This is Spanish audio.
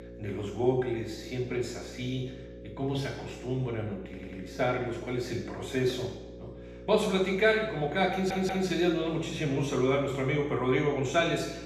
de los gogles siempre es así cómo se acostumbran a utilizarlos, cuál es el proceso. ¿No? Vamos a platicar y como cada 15 días nos da muchísimo gusto saludar a nuestro amigo Pedro Rodrigo González,